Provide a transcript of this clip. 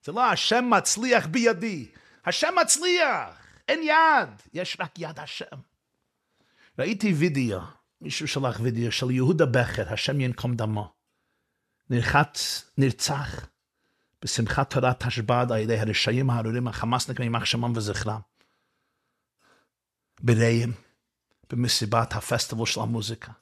זה לא השם מצליח בידי, השם מצליח! אין יד, יש רק יד השם. ראיתי וידאו, מישהו שלח וידאו של יהוד הבכר, השם ינקום דמו. נרחץ, נרצח בשמחת תורת תשב"ד על ידי הרשעים ההרורים החמאסניקים עם שמם וזכרם. בראיין, במסיבת הפסטיבול של המוזיקה.